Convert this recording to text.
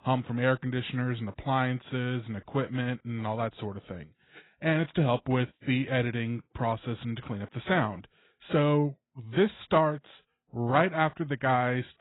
hum from air conditioners and appliances and equipment and all that sort of thing and it's to help with the editing process and to clean up the sound. So, this starts right after the guys